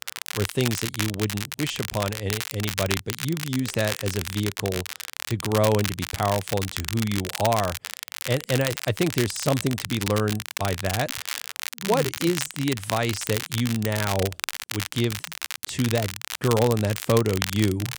or things that you wouldn't wish upon any, anybody. But you've used that as a vehicle to grow and to be powerful and to who you are. And and I, I think there's something to be learned by that. Mm. What is the advice that you now would give? to that girl in that photo you